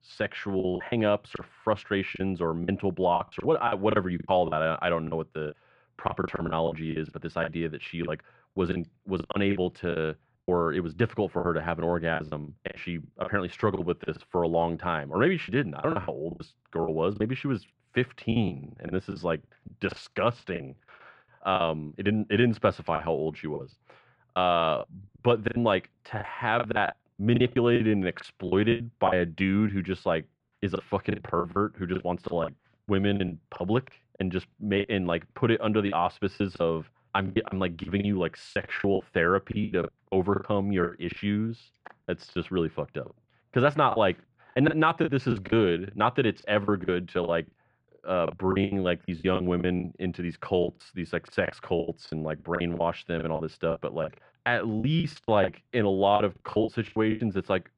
sexual hangups or frustrations or mental blocks or what i whatever you call that i, I don't know what the proper terminology is but this idea that she like wasn't was unable to or it was difficult for her to have an orgasm and she apparently struggled with this for a long time or maybe she didn't i don't know how old this girl was maybe she was 15 and this is like disgusting um, it didn't it didn't specify how old she was uh, but then like to have that manipulated and exploited by a dude who just like is a fucking pervert who just wants to like women in public and just make and like put it under the auspices of I'm I'm like giving you like sexual therapy to overcome your issues. That's just really fucked up. Cuz that's not like and not, not that this is good, not that it's ever good to like uh, bring like these young women into these cults, these like sex cults and like brainwash them and all this stuff, but like at least like in a lot of cult situations it's like